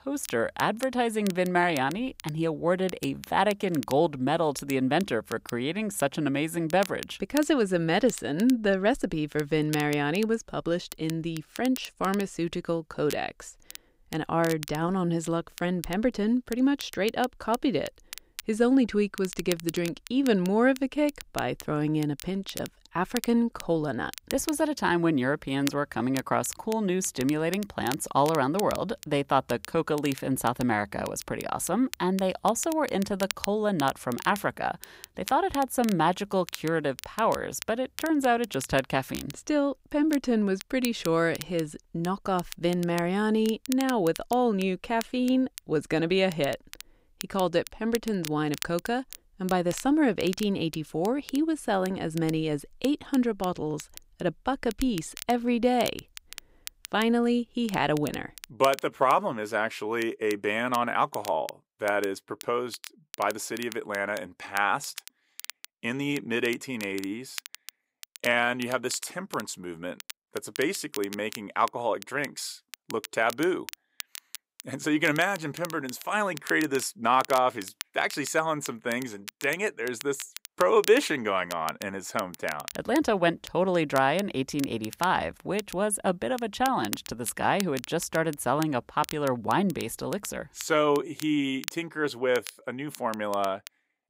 advertising Vin Mariani, and he awarded a Vatican gold medal to the inventor for creating such an amazing beverage. Because it was a medicine, the recipe for Vin Mariani was published in the French Pharmaceutical Codex. And our down on his luck friend Pemberton pretty much straight up copied it. His only tweak was to give the drink even more of a kick by throwing in a pinch of African cola nut. This was at a time when Europeans were coming across cool new stimulating plants all around the world. They thought the coca leaf in South America was pretty awesome, and they also were into the cola nut from Africa. They thought it had some magical curative powers, but it turns out it just had caffeine. Still, Pemberton was pretty sure his knockoff Vin Mariani, now with all new caffeine, was going to be a hit he called it pemberton's wine of coca and by the summer of eighteen eighty four he was selling as many as eight hundred bottles at a buck apiece every day finally he had a winner. but the problem is actually a ban on alcohol that is proposed by the city of atlanta and passed in the mid eighteen eighties and you have this temperance movement that's basically making alcoholic drinks look taboo. And so you can imagine Pemberton's finally created this knockoff. He's actually selling some things, and dang it, there's this prohibition going on in his hometown. Atlanta went totally dry in 1885, which was a bit of a challenge to this guy who had just started selling a popular wine based elixir. So he tinkers with a new formula,